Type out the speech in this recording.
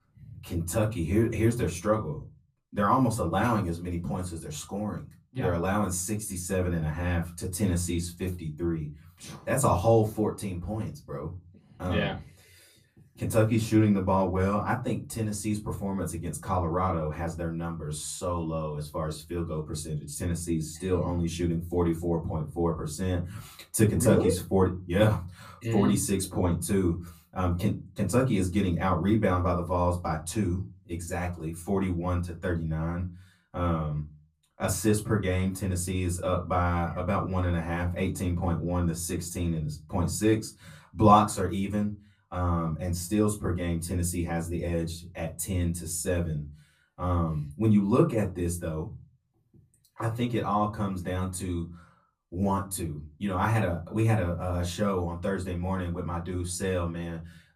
Kentucky, here, here's their struggle. They're almost allowing as many points as they're scoring. Yeah. They're allowing sixty seven and a half to Tennessee's fifty three. That's a whole fourteen points, bro. Um, yeah. Kentucky's shooting the ball well. I think Tennessee's performance against Colorado has their numbers so low as far as field goal percentage. Tennessee's still only shooting 44.4% to Kentucky's really? 40. Yeah, 46.2. Um, Ken, Kentucky is getting out rebound by the Vols by two, exactly, 41 to 39. Um assists per game. Tennessee is up by about one and a half, 18.1 to 16 and 0.6. Blocks are even. Um, and steals per game, Tennessee has the edge at ten to seven. Um, when you look at this, though, I think it all comes down to want to. You know, I had a we had a, a show on Thursday morning with my dude Sale Man.